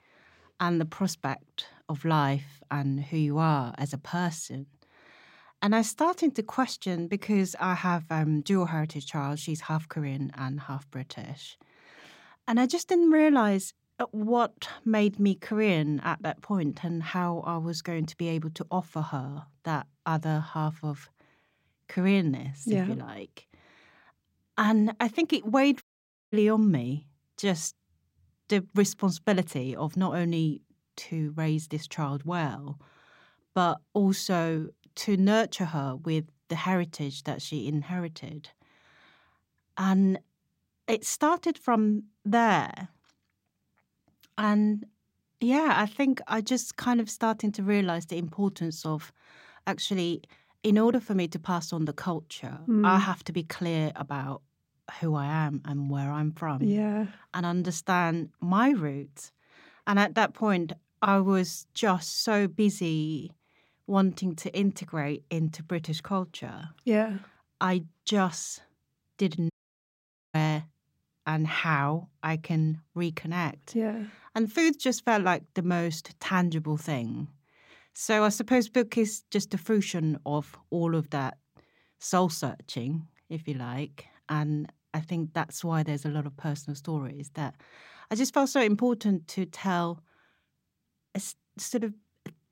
and the prospect of life and who you are as a person. And I started to question because I have a um, dual heritage child, she's half Korean and half British. And I just didn't realize what made me Korean at that point and how I was going to be able to offer her that other half of Koreanness, yeah. if you like. And I think it weighed heavily on me just the responsibility of not only to raise this child well but also to nurture her with the heritage that she inherited and it started from there and yeah i think i just kind of starting to realize the importance of actually in order for me to pass on the culture mm. i have to be clear about who I am and where I'm from. Yeah. And understand my roots. And at that point I was just so busy wanting to integrate into British culture. Yeah. I just didn't know where and how I can reconnect. Yeah. And food just felt like the most tangible thing. So I suppose book is just a fusion of all of that soul searching, if you like. And i think that's why there's a lot of personal stories that i just felt so important to tell sort of